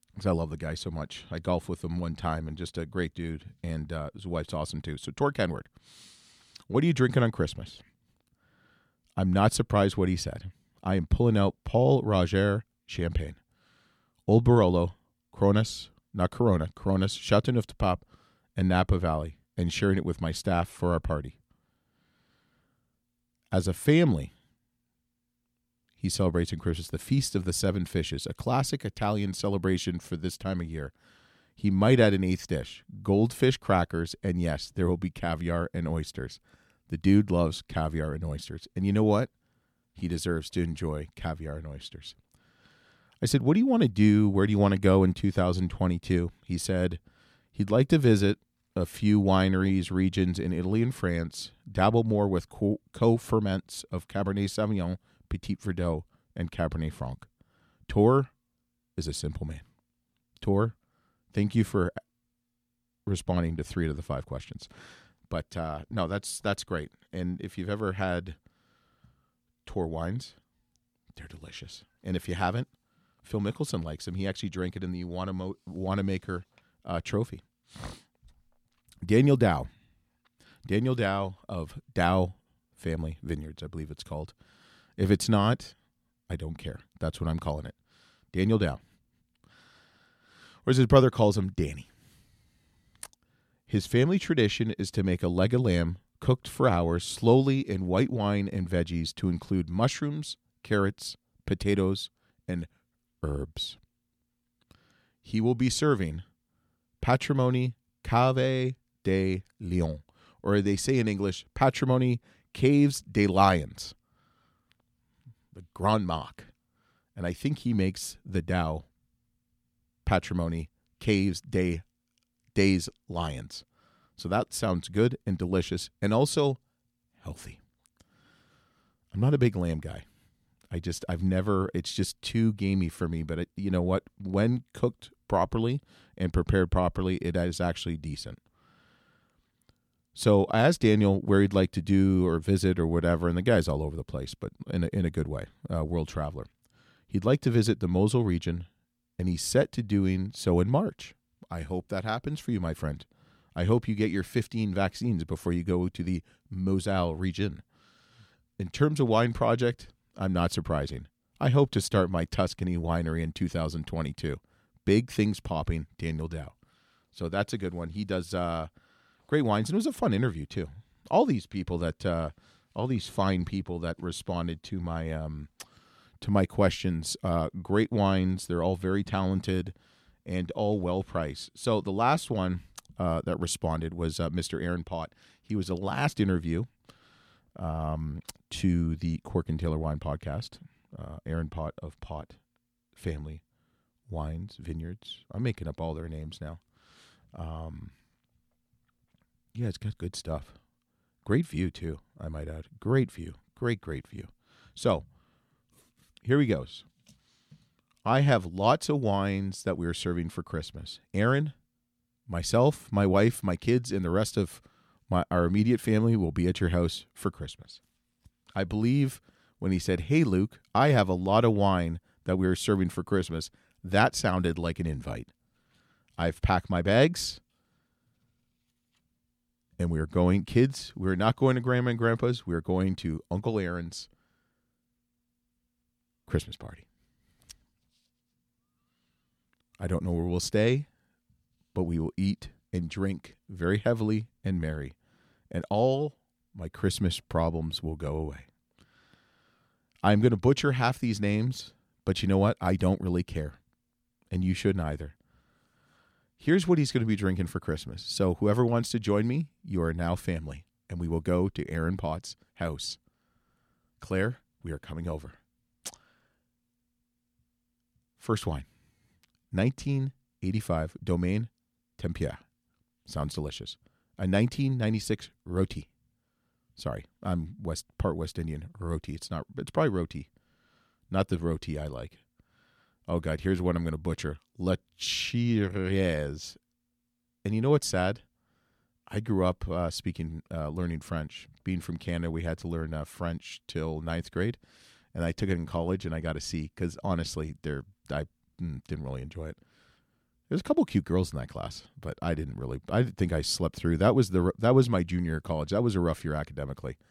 I love the guy so much. I golf with him one time. And just a great dude. And uh, his wife's awesome too. So Tor Henward. What are you drinking on Christmas? I'm not surprised what he said. I am pulling out Paul Roger champagne, Old Barolo, Cronus, not Corona, Cronus, Chateau du de Pop, and Napa Valley, and sharing it with my staff for our party. As a family, he celebrates in Christmas the Feast of the Seven Fishes, a classic Italian celebration for this time of year. He might add an eighth dish, goldfish crackers, and yes, there will be caviar and oysters. The dude loves caviar and oysters. And you know what? He deserves to enjoy caviar and oysters. I said, What do you want to do? Where do you want to go in 2022? He said, He'd like to visit a few wineries, regions in Italy and France, dabble more with co ferments of Cabernet Sauvignon, Petit Verdot, and Cabernet Franc. Tour is a simple man. Tour. Thank you for responding to three of the five questions, but uh, no, that's that's great. And if you've ever had tour wines, they're delicious. And if you haven't, Phil Mickelson likes them. He actually drank it in the Wanamaker uh, Trophy. Daniel Dow, Daniel Dow of Dow Family Vineyards, I believe it's called. If it's not, I don't care. That's what I'm calling it, Daniel Dow. Or as his brother calls him, Danny. His family tradition is to make a leg of lamb cooked for hours slowly in white wine and veggies to include mushrooms, carrots, potatoes, and herbs. He will be serving Patrimony cave de Lyon, or they say in English, Patrimony Caves de Lions, the Grand Mac, and I think he makes the Tao patrimony, caves, day, days, lions. So that sounds good and delicious and also healthy. I'm not a big lamb guy. I just, I've never, it's just too gamey for me, but it, you know what? When cooked properly and prepared properly, it is actually decent. So I asked Daniel where he'd like to do or visit or whatever, and the guy's all over the place, but in a, in a good way, a world traveler. He'd like to visit the Mosul region, and he's set to doing so in March. I hope that happens for you, my friend. I hope you get your fifteen vaccines before you go to the Moselle region in terms of wine project I'm not surprising. I hope to start my Tuscany winery in two thousand twenty two big things popping Daniel Dow so that's a good one. He does uh great wines and it was a fun interview too. All these people that uh all these fine people that responded to my um to my questions. Uh, great wines. They're all very talented and all well priced. So, the last one uh, that responded was uh, Mr. Aaron Pott. He was the last interview um, to the Cork and Taylor Wine podcast. Uh, Aaron Pott of Pot Family Wines, Vineyards. I'm making up all their names now. Um, yeah, it's got good, good stuff. Great view, too, I might add. Great view. Great, great view. So, here he goes. I have lots of wines that we are serving for Christmas. Aaron, myself, my wife, my kids, and the rest of my, our immediate family will be at your house for Christmas. I believe when he said, Hey, Luke, I have a lot of wine that we are serving for Christmas, that sounded like an invite. I've packed my bags and we are going, kids, we are not going to grandma and grandpa's, we are going to Uncle Aaron's. Christmas party. I don't know where we'll stay, but we will eat and drink very heavily and merry, and all my Christmas problems will go away. I'm going to butcher half these names, but you know what? I don't really care, and you shouldn't either. Here's what he's going to be drinking for Christmas. So, whoever wants to join me, you are now family, and we will go to Aaron Potts' house. Claire, we are coming over. First wine, nineteen eighty-five, Domaine Tempier. Sounds delicious. A nineteen ninety-six roti. Sorry, I'm west part West Indian roti. It's not. It's probably roti, not the roti I like. Oh God, here's what I'm gonna butcher: la chirez. And you know what's sad? I grew up uh, speaking, uh, learning French. Being from Canada, we had to learn uh, French till ninth grade and i took it in college and i got a c because honestly i didn't really enjoy it there's a couple of cute girls in that class but i didn't really i didn't think i slept through that was the, that was my junior year of college that was a rough year academically